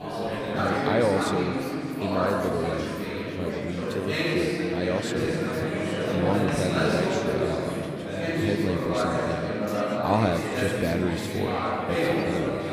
you know i also in my little um my little utility kit i also along with having an extra um headlamp or something i'll have just batteries for it i th- you know